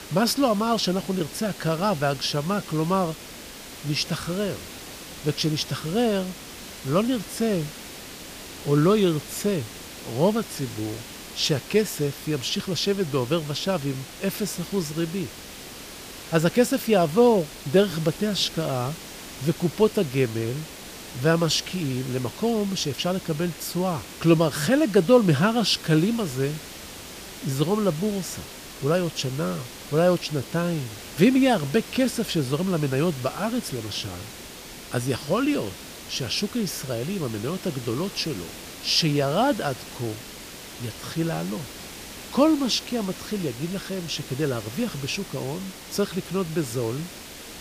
מאסלו אמר שאנחנו נרצה הכרה והגשמה, כלומר, נשתחרר. וכשנשתחרר, לא נרצה... או לא ירצה רוב הציבור שהכסף ימשיך לשבת בעובר ושב עם 0% ריבית. אז הכסף יעבור דרך בתי השקעה וקופות הגמל והמשקיעים למקום שאפשר לקבל תשואה. כלומר, חלק גדול מהר השקלים הזה יזרום לבורסה. אולי עוד שנה, אולי עוד שנתיים. ואם יהיה הרבה כסף שזורם למניות בארץ, למשל, אז יכול להיות. שהשוק הישראלי עם המניות הגדולות שלו, שירד עד כה, יתחיל לעלות. כל משקיע מתחיל יגיד לכם שכדי להרוויח בשוק ההון, צריך לקנות בזול